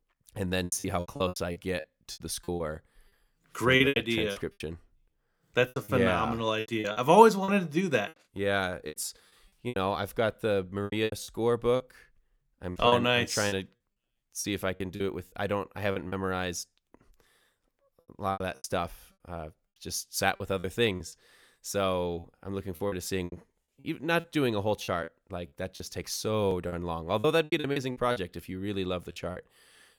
and then see how close I get to the score. Great the idea. Transcription. That's a phenomenal yeah. idea. I've always wanted to do that. Yeah. It's you know, I've got the Maria score book. I'm, oh, nice. I'm trying to see if I can do it with I don't I haven't memorized a lot of that stuff. Uh just sat with other things. So I'm looking forward to seeing not doing a whole chart. Like that just takes so darn long. Although that'd be an amazing project if you really love the chart.